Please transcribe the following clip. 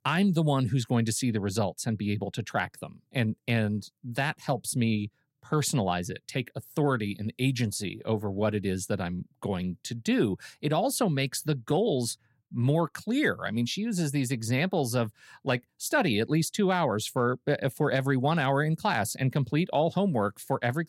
i'm the one who's going to see the results and be able to track them and and that helps me personalize it take authority and agency over what it is that i'm going to do it also makes the goals more clear I mean she uses these examples of like study at least two hours for for every one hour in class and complete all homework for every